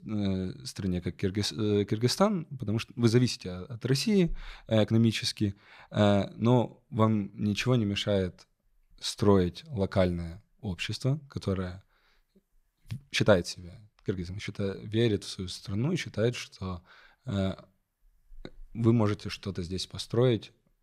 стране как Киргизстан, потому что вы зависите от России экономически, но вам ничего не мешает строить локальное общество, которое считает себя киргизом, верит в свою страну и считает, что вы можете что-то здесь